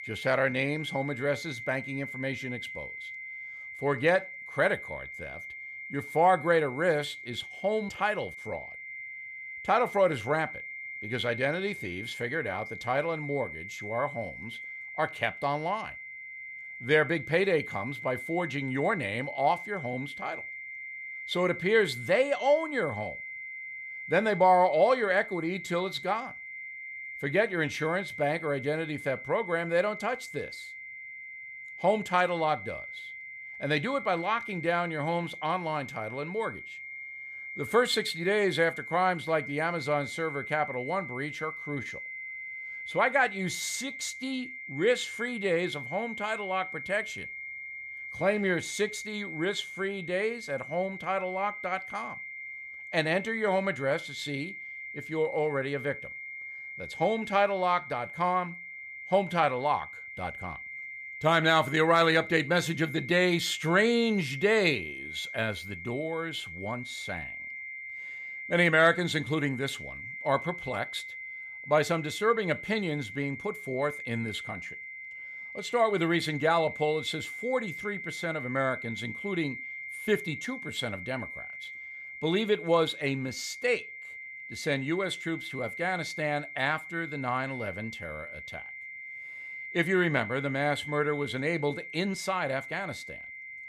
Just had our names, home addresses, banking information exposed. Forget credit card theft. Your far greater risk is home title fraud. Title fraud is rampant because identity thieves figured out the title and mortgage to our homes are kept online. Their big payday comes by forging your name off your home's title. So it appears they own your home. Then they borrow all your equity till it's gone. Forget your insurance, bank, or identity theft program. They don't touch this. Home title lock does. And they do it by locking down your home's online title and mortgage. The first 60 days after crimes like the Amazon Server Capital One breach are crucial. So I got you 60 risk free days of home title lock protection. Claim your 60 risk free days at hometitlelock.com and enter your home address to see if you're already a victim. That's HometitleLock.com, HometitleLock.com. Time now for the O'Reilly Update message of the day Strange Days, as the doors once sang. Many Americans, including this one, are perplexed by some disturbing opinions being put forth in this country. Let's start with a recent Gallup poll that says 43% of Americans, including 52% of Democrats, believe it was a mistake. To send U.S. troops to Afghanistan after the 9 11 terror attack. If you remember, the mass murder was enabled inside Afghanistan,